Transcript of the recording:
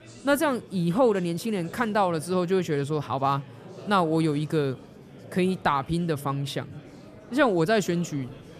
那这样以后的年轻人看到了之后，就会觉得说：好吧，那我有一个可以打拼的方向。就像我在选举